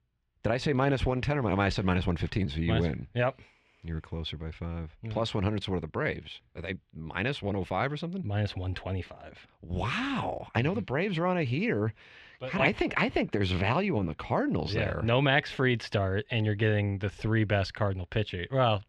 Did I say minus one ten or? I said minus one fifteen. So you minus, win. Yep. You were closer by five. Mm-hmm. Plus 100, so what are the Braves? Are they minus 105 or something? Minus 125. Wow. I know mm-hmm. the Braves are on a heater. But, God, I uh, think I think there's value on the Cardinals yeah, there. No max freed start, and you're getting the three best Cardinal pitchers. Well,